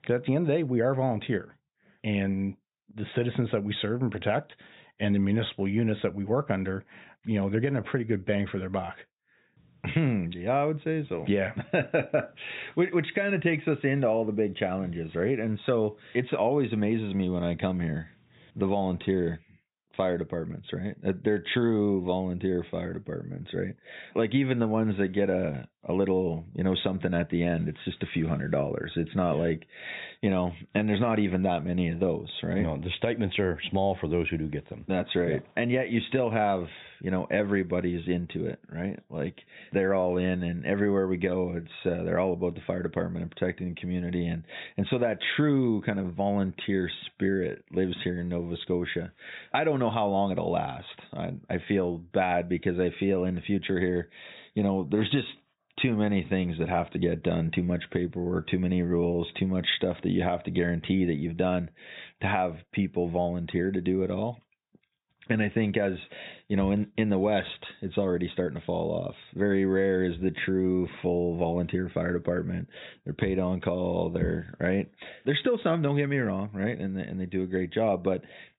Because at the end of the day, we are volunteer, and the citizens that we serve and protect, and the municipal units that we work under, you know, they're getting a pretty good bang for their buck. Yeah, I would say so. Yeah. which which kind of takes us into all the big challenges, right? And so it's always amazes me when I come here the volunteer fire departments, right? They're true volunteer fire departments, right? Like even the ones that get a a little you know something at the end it's just a few hundred dollars it's not yeah. like you know and there's not even that many of those right no, the statements are small for those who do get them that's right yep. and yet you still have you know everybody's into it right like they're all in and everywhere we go it's uh, they're all about the fire department and protecting the community and and so that true kind of volunteer spirit lives here in nova scotia i don't know how long it'll last i i feel bad because i feel in the future here you know there's just too many things that have to get done, too much paperwork, too many rules, too much stuff that you have to guarantee that you've done to have people volunteer to do it all and i think as you know in, in the west it's already starting to fall off very rare is the true full volunteer fire department they're paid on call they're right there's still some don't get me wrong right and, the, and they do a great job but